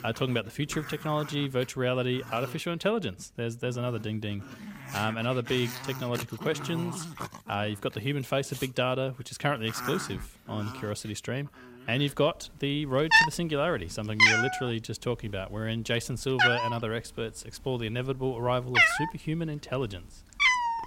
uh, talking about the future of technology, virtual reality, artificial intelligence. There's there's another ding ding, um, And other big technological questions. Uh, you've got the human face of big data which is currently exclusive on CuriosityStream. and you've got the road to the singularity something we were literally just talking about wherein jason silver and other experts explore the inevitable arrival of superhuman intelligence